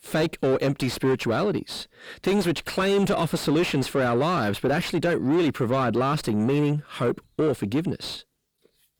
fake or empty spiritualities, things which claim to offer solutions for our lives but actually don't really provide lasting meaning, hope, or forgiveness.